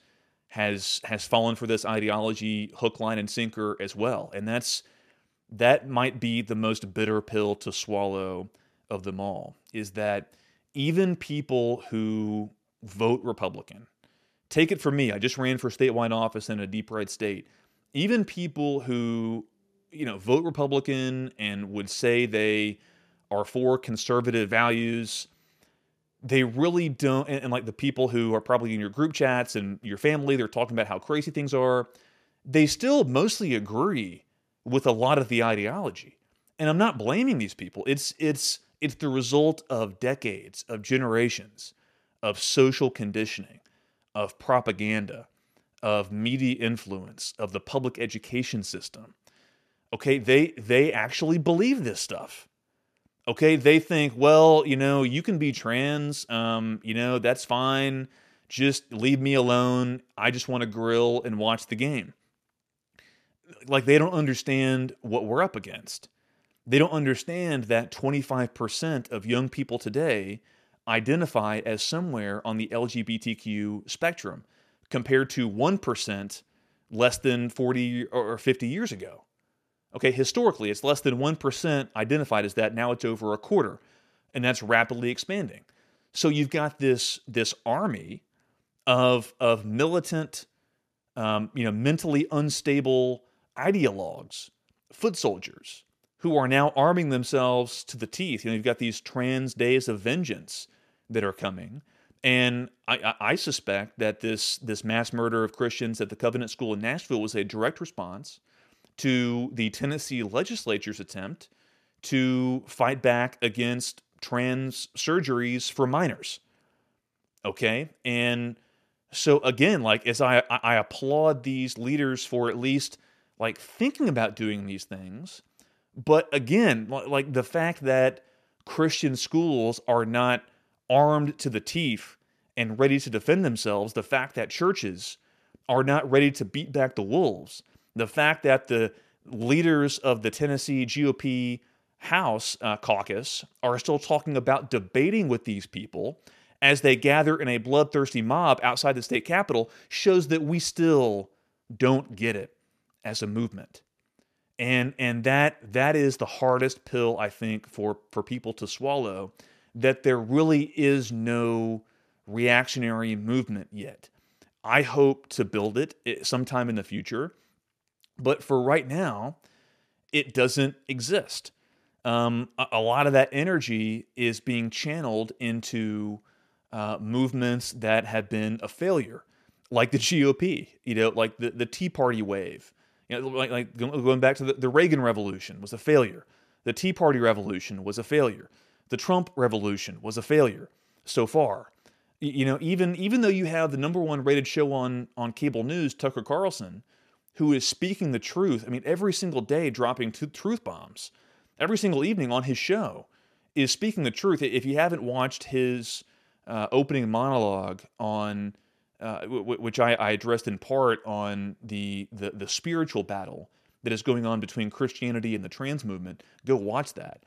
has has fallen for this ideology hook line and sinker as well, and that's that might be the most bitter pill to swallow of them all is that even people who vote Republican take it from me i just ran for statewide office in a deep red state even people who you know vote republican and would say they are for conservative values they really don't and, and like the people who are probably in your group chats and your family they're talking about how crazy things are they still mostly agree with a lot of the ideology and i'm not blaming these people it's it's it's the result of decades of generations of social conditioning of propaganda of media influence of the public education system okay they they actually believe this stuff okay they think well you know you can be trans um you know that's fine just leave me alone i just want to grill and watch the game like they don't understand what we're up against they don't understand that 25% of young people today Identify as somewhere on the LGBTQ spectrum, compared to one percent less than forty or fifty years ago. Okay, historically, it's less than one percent identified as that. Now it's over a quarter, and that's rapidly expanding. So you've got this this army of of militant, um, you know, mentally unstable ideologues, foot soldiers who are now arming themselves to the teeth. You know, you've got these trans days of vengeance that are coming. And I, I suspect that this this mass murder of Christians at the Covenant School in Nashville was a direct response to the Tennessee legislature's attempt to fight back against trans surgeries for minors. Okay. And so again, like as I I applaud these leaders for at least like thinking about doing these things. But again, like the fact that Christian schools are not Armed to the teeth and ready to defend themselves, the fact that churches are not ready to beat back the wolves, the fact that the leaders of the Tennessee GOP House uh, caucus are still talking about debating with these people as they gather in a bloodthirsty mob outside the state capitol shows that we still don't get it as a movement. And, and that, that is the hardest pill, I think, for, for people to swallow that there really is no reactionary movement yet i hope to build it sometime in the future but for right now it doesn't exist um, a, a lot of that energy is being channeled into uh, movements that have been a failure like the gop you know like the, the tea party wave you know, like, like going back to the, the reagan revolution was a failure the tea party revolution was a failure the Trump Revolution was a failure so far. you know even even though you have the number one rated show on, on cable news, Tucker Carlson, who is speaking the truth, I mean every single day dropping t- truth bombs every single evening on his show is speaking the truth, if you haven't watched his uh, opening monologue on uh, w- w- which I, I addressed in part on the, the the spiritual battle that is going on between Christianity and the trans movement, go watch that.